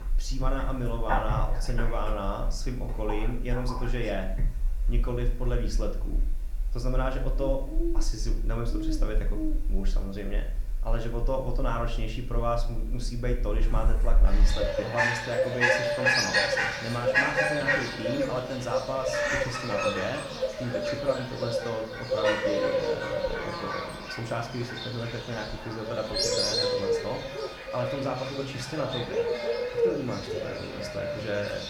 přijímaná a milovaná, oceňována svým okolím jenom za to, že je. Nikoliv podle výsledků. To znamená, že o to asi si neumím si to představit jako muž, samozřejmě, ale že o to, o to náročnější pro vás mu, musí být to, když máte tlak na výsledky. A hlavně jste, jako by, v tom sama vlastně. Nemáš, mm-hmm. máš sice nějaký tým, ale ten zápas je čistě na tobě. Mm-hmm. Tým tě připraví, toho opraví ti, eh, jako součástky, když se tak, tak řekne, nějaký fyzioterapeuti, trenéři a toho, Ale v tom zápase je to čistě na tobě. Mm-hmm. Jak to vnímáš ty tady tohleto? jakože